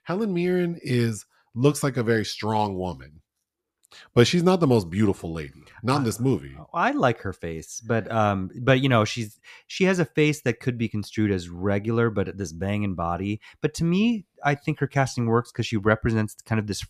Helen Mirren is looks like a very strong woman, but she's not the most beautiful lady. Not uh, in this movie. I like her face, but um, but you know she's she has a face that could be construed as regular, but this bang and body. But to me, I think her casting works because she represents kind of this